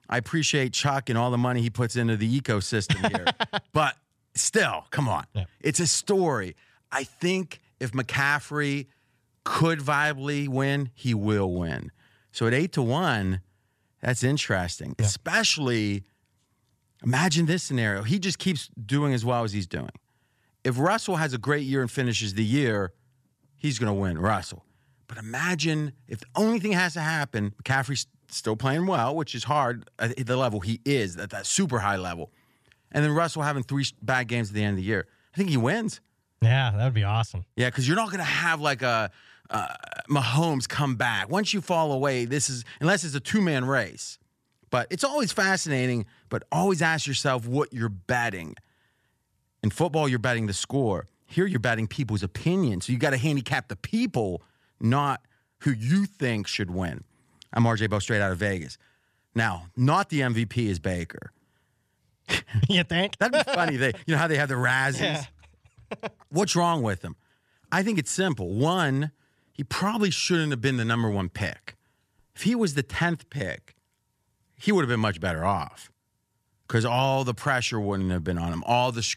I appreciate Chuck and all the money he puts into the ecosystem here. but still, come on. Yeah. It's a story. I think if McCaffrey could viably win, he will win. So at eight to one, that's interesting. Yeah. Especially imagine this scenario. He just keeps doing as well as he's doing. If Russell has a great year and finishes the year. He's going to win Russell. But imagine if the only thing that has to happen, McCaffrey's still playing well, which is hard at the level he is at that super high level. And then Russell having three bad games at the end of the year. I think he wins. Yeah, that'd be awesome. Yeah, because you're not going to have like a uh, Mahomes come back. Once you fall away, this is, unless it's a two man race. But it's always fascinating, but always ask yourself what you're betting. In football, you're betting the score. Here you're batting people's opinions, so you got to handicap the people, not who you think should win. I'm RJ Bow, straight out of Vegas. Now, not the MVP is Baker. you think that'd be funny? They, you know how they have the Razzies. Yeah. What's wrong with them? I think it's simple. One, he probably shouldn't have been the number one pick. If he was the tenth pick, he would have been much better off, because all the pressure wouldn't have been on him, all the